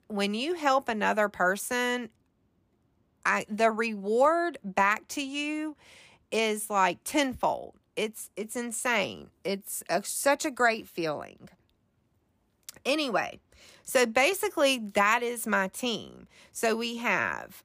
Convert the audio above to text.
When you help another person, I, the reward back to you is like tenfold. It's it's insane. It's a, such a great feeling. Anyway, so basically that is my team. So we have